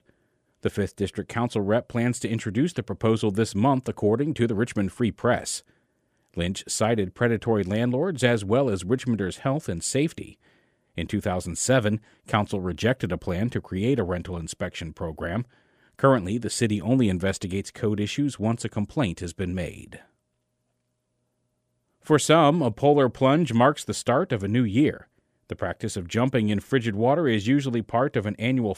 The 5th District Council rep plans to introduce the proposal this month, according to the Richmond Free Press. Lynch cited predatory landlords as well as Richmonders' health and safety in two thousand seven council rejected a plan to create a rental inspection program currently the city only investigates code issues once a complaint has been made. for some a polar plunge marks the start of a new year the practice of jumping in frigid water is usually part of an annual